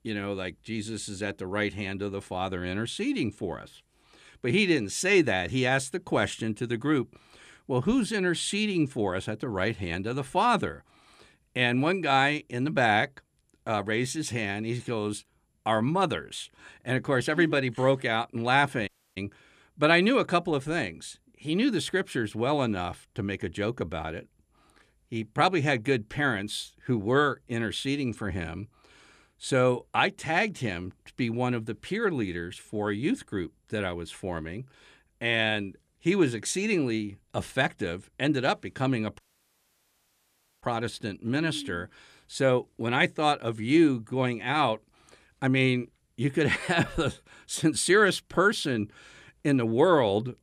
you know, like Jesus is at the right hand of the Father interceding for us. But he didn't say that. He asked the question to the group, well, who's interceding for us at the right hand of the Father? And one guy in the back uh, raised his hand. He goes, our mothers. And of course, everybody broke out and laughing. But I knew a couple of things. He knew the scriptures well enough to make a joke about it. He probably had good parents who were interceding for him. So I tagged him to be one of the peer leaders for a youth group that I was forming. And he was exceedingly effective, ended up becoming a Protestant minister. Mm-hmm. So when I thought of you going out, I mean, you could have the sincerest person in the world